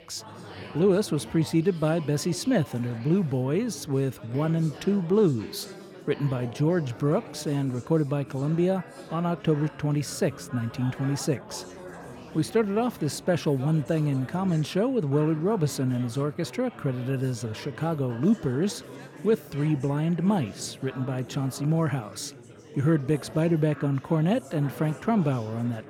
Louis was preceded by Bessie Smith and her Blue Boys with "One and Two Blues." Written by George Brooks and recorded by Columbia on October 26, 1926. We started off this special One Thing in Common show with Willard Robison and his orchestra, credited as the Chicago Loopers, with Three Blind Mice, written by Chauncey Morehouse. You heard Bix Beiderbecke on cornet and Frank Trumbauer on that